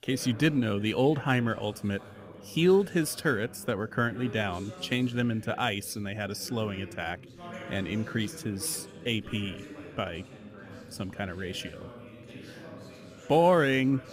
case you didn't know, the old Heimer ultimate healed his turrets that were currently down changed them into ice and they had a slowing attack and increased his ap by some kind of ratio boring